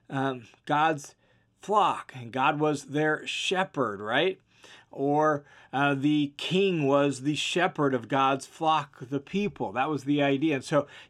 um, God's flock and god was their shepherd right or uh, the king was the shepherd of god's flock the people that was the idea and so